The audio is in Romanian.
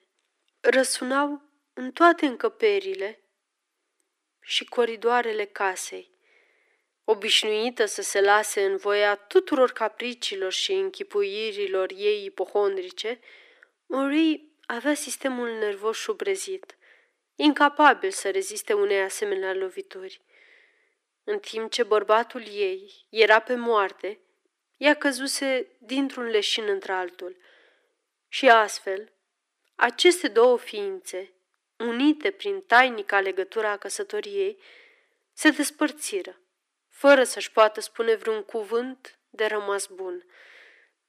răsunau în toate încăperile și coridoarele casei, obișnuită să se lase în voia tuturor capricilor și închipuirilor ei ipohondrice, Marie avea sistemul nervos subrezit, incapabil să reziste unei asemenea lovituri. În timp ce bărbatul ei era pe moarte, ea căzuse dintr-un leșin într-altul. Și astfel, aceste două ființe, unite prin tainica legătura a căsătoriei, se despărțiră, fără să-și poată spune vreun cuvânt de rămas bun.